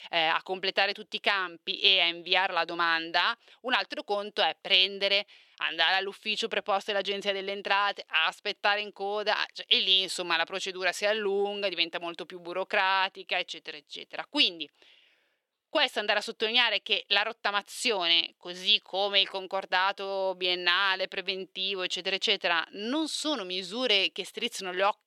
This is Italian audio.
eh, a completare tutti i campi e a inviare la domanda, un altro conto è prendere, andare all'ufficio preposto all'agenzia delle entrate a aspettare in coda e-, e lì insomma la procedura si allunga, diventa molto più burocratica eccetera eccetera quindi questo è andare a sottolineare che la rottamazione, così come il concordato biennale preventivo, eccetera, eccetera, non sono misure che strizzano